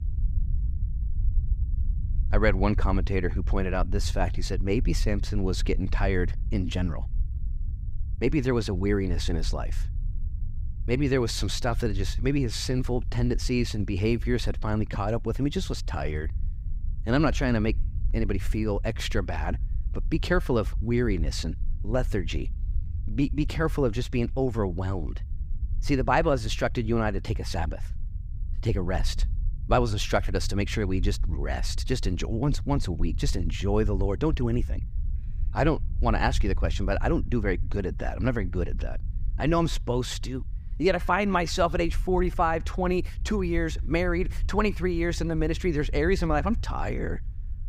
I read one commentator who pointed out this fact. He said, maybe Samson was getting tired in general, maybe there was a weariness in his life. Maybe there was some stuff that just maybe his sinful tendencies and behaviors had finally caught up with him. He just was tired, and I'm not trying to make anybody feel extra bad, but be careful of weariness and lethargy. Be, be careful of just being overwhelmed. See, the Bible has instructed you and I to take a Sabbath, to take a rest. The Bible has instructed us to make sure we just rest, just enjoy once once a week, just enjoy the Lord. Don't do anything. I don't want to ask you the question, but I don't do very good at that. I'm not very good at that. I know I'm supposed to. You yeah, gotta find myself at age 45, 22 years married, 23 years in the ministry. There's areas in my life. I'm tired.